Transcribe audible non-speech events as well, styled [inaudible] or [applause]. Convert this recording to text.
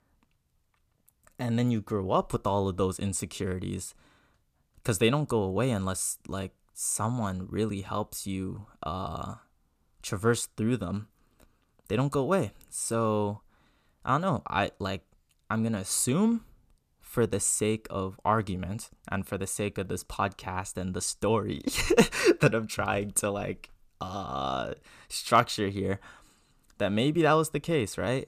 and then you grow up with all of those insecurities because they don't go away unless like someone really helps you uh, traverse through them they don't go away so i don't know i like i'm gonna assume for the sake of argument and for the sake of this podcast and the story [laughs] that I'm trying to like uh structure here that maybe that was the case right